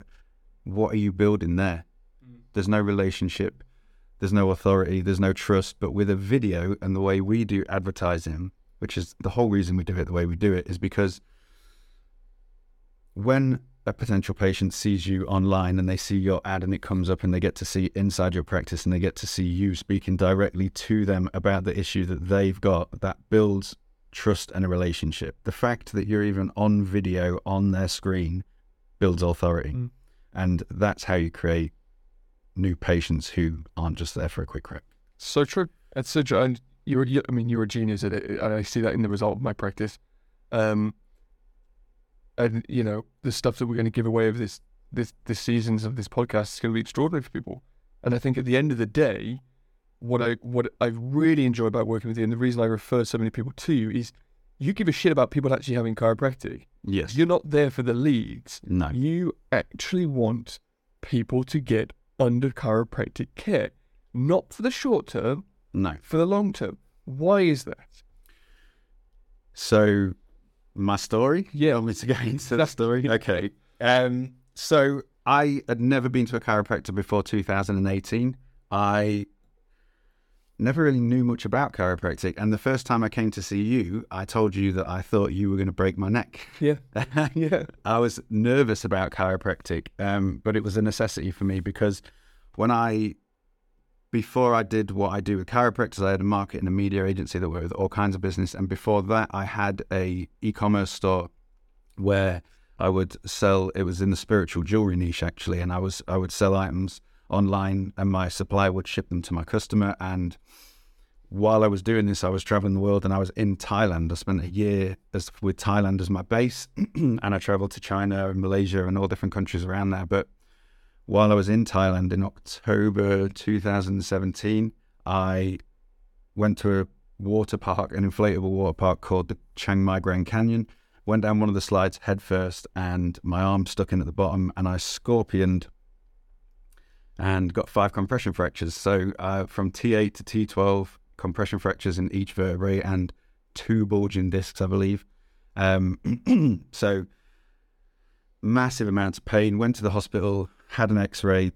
what are you building there mm. there's no relationship there's no authority there's no trust, but with a video and the way we do advertising, which is the whole reason we do it the way we do it is because when a potential patient sees you online and they see your ad and it comes up and they get to see inside your practice and they get to see you speaking directly to them about the issue that they've got that builds trust and a relationship the fact that you're even on video on their screen builds authority mm. and that's how you create new patients who aren't just there for a quick rip. so true and so John you were I mean you were a genius at it I see that in the result of my practice um and you know, the stuff that we're gonna give away of this, this this seasons of this podcast is gonna be extraordinary for people. And I think at the end of the day, what yeah. I what I really enjoy about working with you, and the reason I refer so many people to you is you give a shit about people actually having chiropractic. Yes. You're not there for the leagues. No. You actually want people to get under chiropractic care. Not for the short term, no. For the long term. Why is that? So my story, yeah, I'll miss again, to get into that story, okay, um, so I had never been to a chiropractor before two thousand and eighteen. I never really knew much about chiropractic, and the first time I came to see you, I told you that I thought you were going to break my neck, yeah, yeah, I was nervous about chiropractic, um, but it was a necessity for me because when I before I did what I do with chiropractors, I had a market and a media agency that were with all kinds of business. And before that I had a e-commerce store where I would sell it was in the spiritual jewelry niche actually. And I was I would sell items online and my supplier would ship them to my customer. And while I was doing this, I was travelling the world and I was in Thailand. I spent a year as with Thailand as my base and I travelled to China and Malaysia and all different countries around there. But while I was in Thailand in October 2017, I went to a water park, an inflatable water park called the Chiang Mai Grand Canyon, went down one of the slides head first and my arm stuck in at the bottom and I scorpioned and got five compression fractures. So uh, from T eight to T twelve, compression fractures in each vertebrae and two bulging discs, I believe. Um, so massive amounts of pain, went to the hospital had an X-ray,